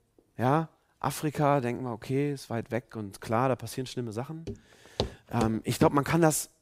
Ja, Afrika, denken wir, okay, ist weit weg und klar, da passieren schlimme Sachen. Ähm, ich glaube, man kann das,